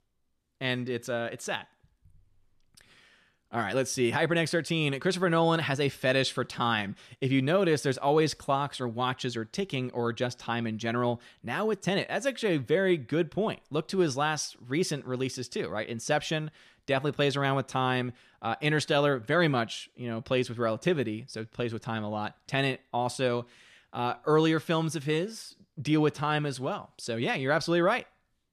And it's, uh, it's sad. All right, let's see. Hypernext thirteen. Christopher Nolan has a fetish for time. If you notice, there's always clocks or watches or ticking or just time in general. Now with Tenet, that's actually a very good point. Look to his last recent releases too, right? Inception definitely plays around with time. Uh, Interstellar very much you know plays with relativity, so it plays with time a lot. Tenet also uh, earlier films of his deal with time as well. So yeah, you're absolutely right.